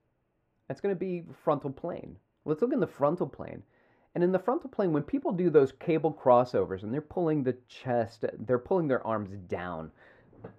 that's gonna be frontal plane. Let's look in the frontal plane, and in the frontal plane, when people do those cable crossovers and they're pulling the chest, they're pulling their arms down